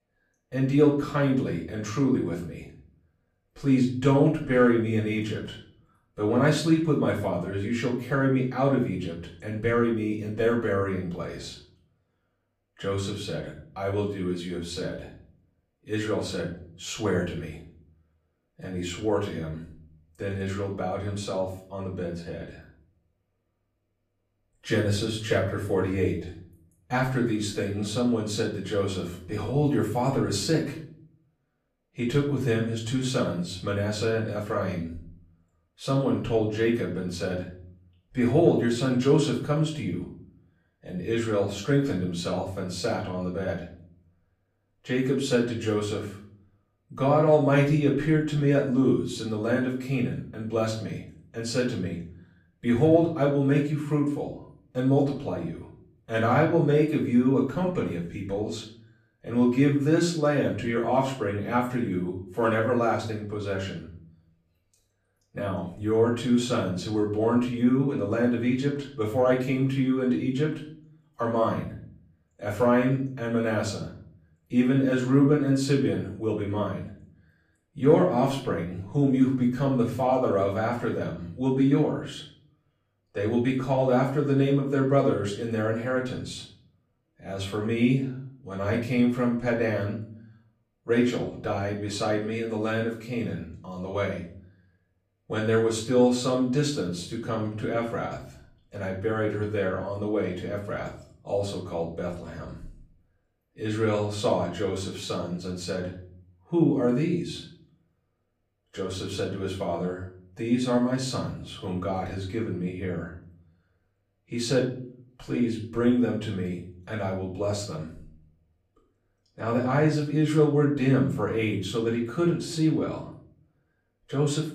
and deal kindly and truly with me. Please don't bury me in Egypt but when i sleep with my fathers you shall carry me out of egypt and bury me in their burying place joseph said i will do as you have said israel said swear to me and he swore to him then israel bowed himself on the bed's head genesis chapter 48 after these things someone said to joseph behold your father is sick he took with him his two sons manasseh and ephraim Someone told Jacob and said, Behold, your son Joseph comes to you. And Israel strengthened himself and sat on the bed. Jacob said to Joseph, God Almighty appeared to me at Luz in the land of Canaan and blessed me, and said to me, Behold, I will make you fruitful and multiply you, and I will make of you a company of peoples, and will give this land to your offspring after you for an everlasting possession. Now, your two sons, who were born to you in the land of Egypt before I came to you into Egypt, are mine, Ephraim and Manasseh, even as Reuben and Sibion will be mine. Your offspring, whom you have become the father of after them, will be yours. They will be called after the name of their brothers in their inheritance. As for me, when I came from Padan, Rachel died beside me in the land of Canaan on the way. When there was still some distance to come to Ephrath, and I buried her there on the way to Ephrath, also called Bethlehem. Israel saw Joseph's sons and said, Who are these? Joseph said to his father, These are my sons, whom God has given me here. He said, Please bring them to me, and I will bless them. Now the eyes of Israel were dim for age, so that he couldn't see well. Joseph